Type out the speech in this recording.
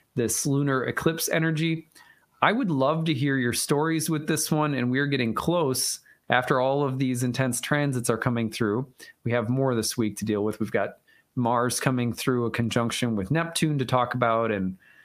this lunar eclipse energy i would love to hear your stories with this one and we're getting close after all of these intense transits are coming through we have more this week to deal with we've got mars coming through a conjunction with neptune to talk about and